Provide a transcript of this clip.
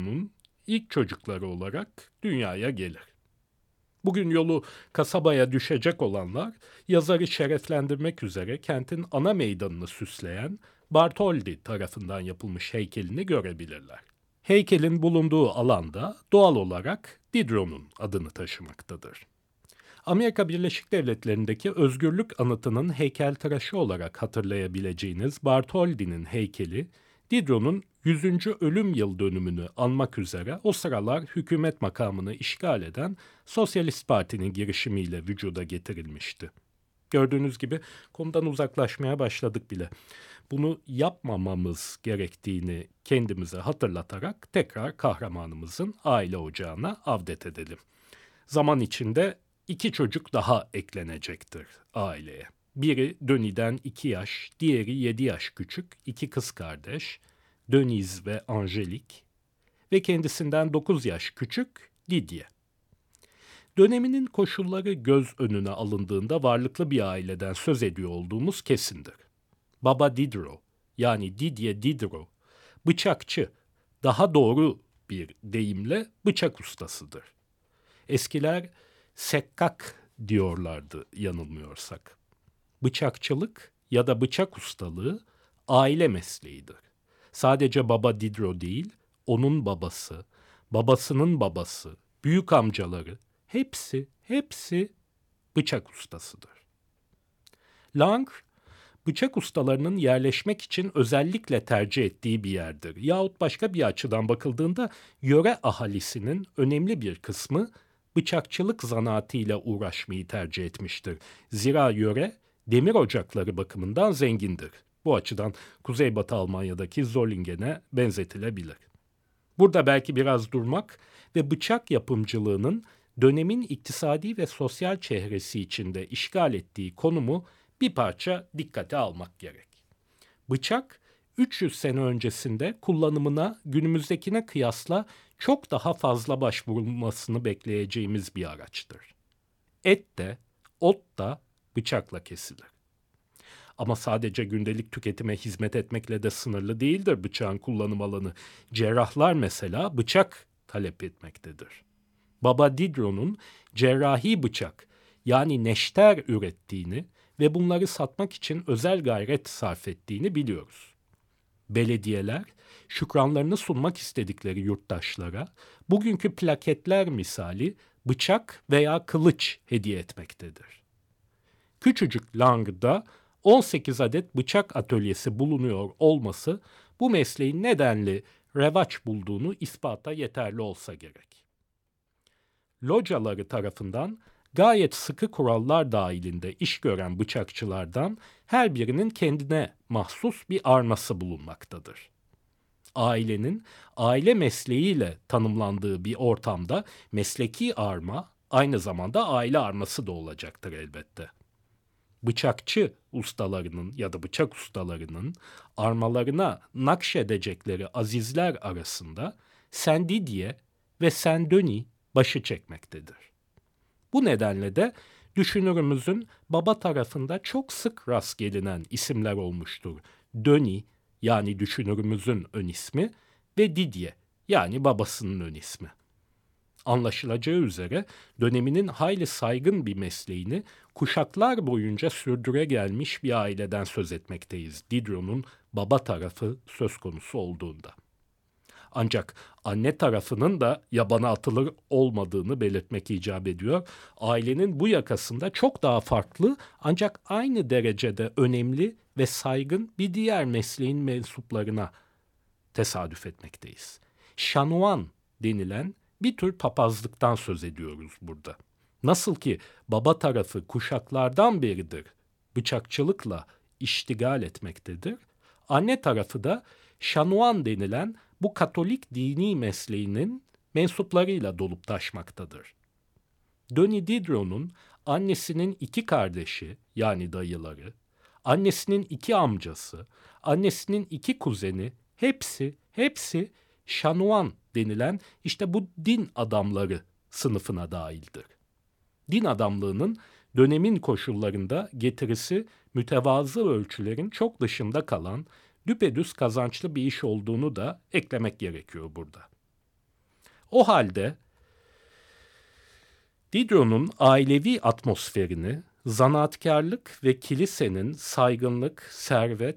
ilk çocukları olarak dünyaya gelir. Bugün yolu kasabaya düşecek olanlar yazarı şereflendirmek üzere kentin ana meydanını süsleyen Bartoldi tarafından yapılmış heykelini görebilirler. Heykelin bulunduğu alanda doğal olarak Didro'nun adını taşımaktadır. Amerika Birleşik Devletleri'ndeki özgürlük anıtının heykel tıraşı olarak hatırlayabileceğiniz Bartoldi'nin heykeli Didro'nun 100. ölüm yıl dönümünü anmak üzere o sıralar hükümet makamını işgal eden Sosyalist Parti'nin girişimiyle vücuda getirilmişti. Gördüğünüz gibi konudan uzaklaşmaya başladık bile. Bunu yapmamamız gerektiğini kendimize hatırlatarak tekrar kahramanımızın aile ocağına avdet edelim. Zaman içinde iki çocuk daha eklenecektir aileye. Biri Döni'den iki yaş, diğeri yedi yaş küçük iki kız kardeş, Döniz ve Angelik ve kendisinden 9 yaş küçük Didier. Döneminin koşulları göz önüne alındığında varlıklı bir aileden söz ediyor olduğumuz kesindir. Baba Didro, yani Didier Didro, bıçakçı, daha doğru bir deyimle bıçak ustasıdır. Eskiler sekkak diyorlardı yanılmıyorsak. Bıçakçılık ya da bıçak ustalığı aile mesleğidir. Sadece baba Didro değil, onun babası, babasının babası, büyük amcaları hepsi hepsi bıçak ustasıdır. Lang bıçak ustalarının yerleşmek için özellikle tercih ettiği bir yerdir. Yahut başka bir açıdan bakıldığında yöre ahalisinin önemli bir kısmı bıçakçılık zanaatı ile uğraşmayı tercih etmiştir. Zira yöre demir ocakları bakımından zengindir. Bu açıdan Kuzeybatı Almanya'daki Zollingen'e benzetilebilir. Burada belki biraz durmak ve bıçak yapımcılığının dönemin iktisadi ve sosyal çehresi içinde işgal ettiği konumu bir parça dikkate almak gerek. Bıçak 300 sene öncesinde kullanımına günümüzdekine kıyasla çok daha fazla başvurulmasını bekleyeceğimiz bir araçtır. Et de, ot da bıçakla kesilir. Ama sadece gündelik tüketime hizmet etmekle de sınırlı değildir bıçağın kullanım alanı. Cerrahlar mesela bıçak talep etmektedir. Baba Didro'nun cerrahi bıçak yani neşter ürettiğini ve bunları satmak için özel gayret sarf ettiğini biliyoruz. Belediyeler şükranlarını sunmak istedikleri yurttaşlara bugünkü plaketler misali bıçak veya kılıç hediye etmektedir. Küçücük Lang'da 18 adet bıçak atölyesi bulunuyor olması bu mesleğin nedenli revaç bulduğunu ispata yeterli olsa gerek. Locaları tarafından gayet sıkı kurallar dahilinde iş gören bıçakçılardan her birinin kendine mahsus bir arması bulunmaktadır. Ailenin aile mesleğiyle tanımlandığı bir ortamda mesleki arma aynı zamanda aile arması da olacaktır elbette. Bıçakçı ustalarının ya da bıçak ustalarının armalarına nakşe edecekleri azizler arasında Sen diye ve Sen Döni başı çekmektedir. Bu nedenle de düşünürümüzün baba tarafında çok sık rast gelinen isimler olmuştur. Döni yani düşünürümüzün ön ismi ve Didye yani babasının ön ismi anlaşılacağı üzere döneminin hayli saygın bir mesleğini kuşaklar boyunca sürdüre gelmiş bir aileden söz etmekteyiz Didro'nun baba tarafı söz konusu olduğunda. Ancak anne tarafının da yabana atılır olmadığını belirtmek icap ediyor. Ailenin bu yakasında çok daha farklı ancak aynı derecede önemli ve saygın bir diğer mesleğin mensuplarına tesadüf etmekteyiz. Şanuan denilen bir tür papazlıktan söz ediyoruz burada. Nasıl ki baba tarafı kuşaklardan beridir bıçakçılıkla iştigal etmektedir. Anne tarafı da şanuan denilen bu katolik dini mesleğinin mensuplarıyla dolup taşmaktadır. Döni Didro'nun annesinin iki kardeşi yani dayıları, annesinin iki amcası, annesinin iki kuzeni hepsi hepsi şanuan denilen işte bu din adamları sınıfına dahildir. Din adamlığının dönemin koşullarında getirisi mütevazı ölçülerin çok dışında kalan düpedüz kazançlı bir iş olduğunu da eklemek gerekiyor burada. O halde Didro'nun ailevi atmosferini zanaatkarlık ve kilisenin saygınlık,